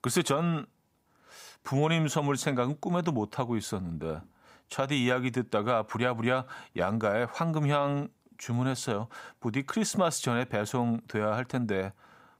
글쎄 전 부모님 선물 생각은 꿈에도 못 하고 있었는데 차디 이야기 듣다가 부랴부랴 양가에 황금향 주문했어요. 부디 크리스마스 전에 배송돼야 할 텐데